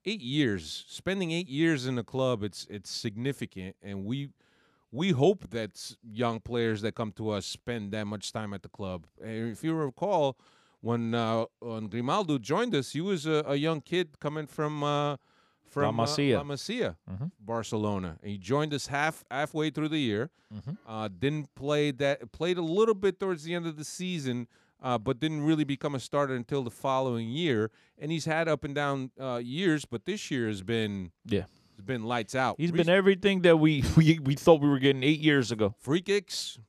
Eight years, spending eight years in the club, it's, it's significant. And we, we hope that young players that come to us spend that much time at the club. And if you recall, when, uh, when Grimaldo joined us, he was a, a young kid coming from. Uh, from La Masia. Uh, La Masia mm-hmm. Barcelona. And he joined us half, halfway through the year. Mm-hmm. Uh, didn't play that, played a little bit towards the end of the season. Uh, but didn't really become a starter until the following year, and he's had up and down uh, years. But this year has been yeah, has been lights out. He's Re- been everything that we, we, we thought we were getting eight years ago. Free kicks,